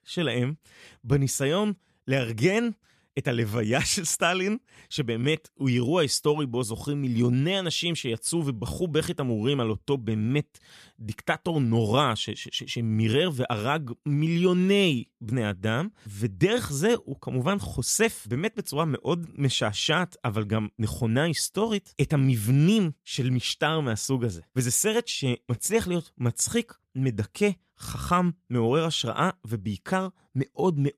שלהם בניסיון לארגן את הלוויה של סטלין, שבאמת הוא אירוע היסטורי בו זוכרים מיליוני אנשים שיצאו ובכו בכי תמורים על אותו באמת דיקטטור נורא ש- ש- ש- שמירר והרג מיליוני בני אדם, ודרך זה הוא כמובן חושף באמת בצורה מאוד משעשעת, אבל גם נכונה היסטורית, את המבנים של משטר מהסוג הזה. וזה סרט שמצליח להיות מצחיק. מדכא, חכם, מעורר השראה, ובעיקר מאוד